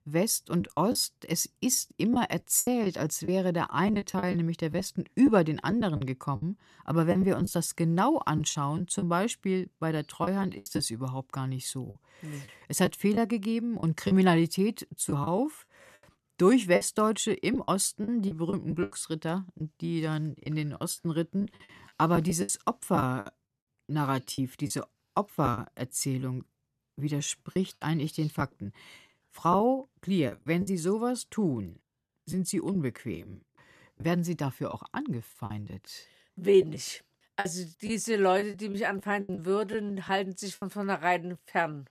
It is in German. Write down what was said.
West und Ost, es ist immer erzählt, als wäre der eine Teil, nämlich der Westen, über den anderen gekommen. Aber wenn wir uns das genau anschauen, zum Beispiel bei der Treuhand, ist es überhaupt gar nicht so. Mhm. Es hat Fehler gegeben und Kriminalität zuhauf durch Westdeutsche im Osten, die berühmten Glücksritter, die dann in den Osten ritten. Aber dieses Opfernarrativ, diese Opfererzählung widerspricht eigentlich den Fakten. Frau Klier, wenn Sie sowas tun, sind Sie unbequem. Werden Sie dafür auch angefeindet? Wenig. Also, diese Leute, die mich anfeinden würden, halten sich von vornherein fern